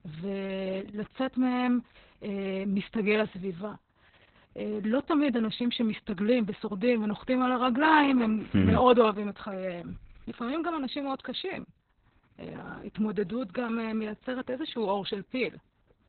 ולצאת מהם אה, מסתגל לסביבה. אה, לא תמיד אנשים שמסתגלים ושורדים ונוחתים על הרגליים, הם מאוד אוהבים את חייהם. לפעמים גם אנשים מאוד קשים. ההתמודדות גם מייצרת איזשהו אור של פיל.